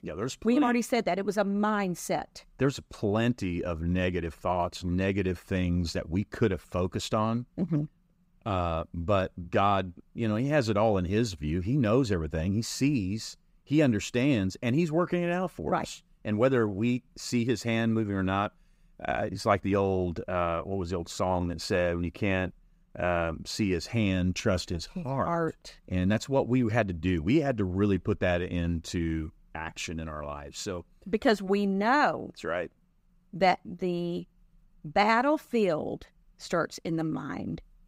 yeah there's we already said that it was a mindset there's plenty of negative thoughts negative things that we could have focused on mm-hmm. uh, but god you know he has it all in his view he knows everything he sees he understands and he's working it out for right. us and whether we see his hand moving or not uh, it's like the old uh, what was the old song that said when you can't um, see his hand trust his, his heart. heart and that's what we had to do we had to really put that into action in our lives so because we know that's right. that the battlefield starts in the mind